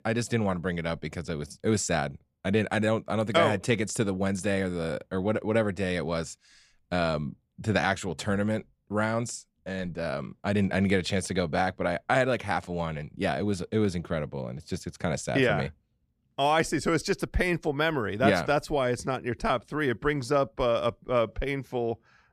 I just didn't want to bring it up because it was it was sad. I didn't I don't I don't think oh. I had tickets to the Wednesday or the or what, whatever day it was, um to the actual tournament rounds, and um I didn't I didn't get a chance to go back, but I I had like half of one, and yeah, it was it was incredible, and it's just it's kind of sad yeah. for me. Oh, I see. So it's just a painful memory. That's yeah. that's why it's not in your top three. It brings up a, a, a painful.